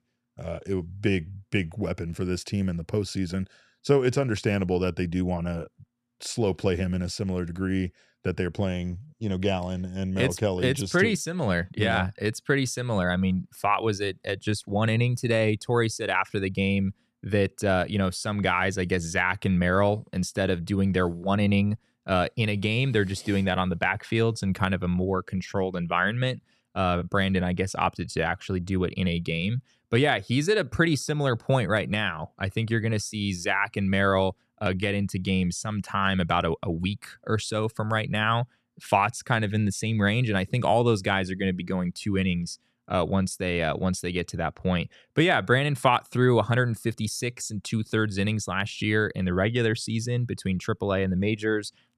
uh, big, big weapon for this team in the postseason. So it's understandable that they do want to slow play him in a similar degree that they're playing, you know, gallon and Merrill it's, Kelly. It's just pretty to, similar. Yeah, you know. it's pretty similar. I mean, thought was it at just one inning today, Tori said after the game that, uh, you know, some guys, I guess Zach and Merrill, instead of doing their one inning, uh, in a game, they're just doing that on the backfields and kind of a more controlled environment. Uh, Brandon, I guess opted to actually do it in a game, but yeah, he's at a pretty similar point right now. I think you're going to see Zach and Merrill, uh, get into games sometime about a, a week or so from right now. Foughts kind of in the same range. And I think all those guys are going to be going two innings uh, once they uh, once they get to that point. But yeah, Brandon fought through 156 and two thirds innings last year in the regular season between AAA and the majors.